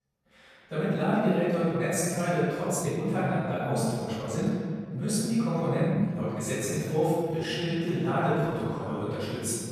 Damit Ladegeräte und Netzteile trotzdem untereinander austauschbar sind, müssen die Komponenten laut Gesetzentwurf bestimmte Ladeprotokolle unterstützen.